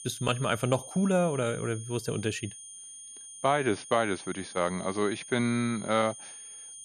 bist du manchmal einfach noch cooler oder oder wo ist der Unterschied? Beides, beides würde ich sagen. Also ich bin äh,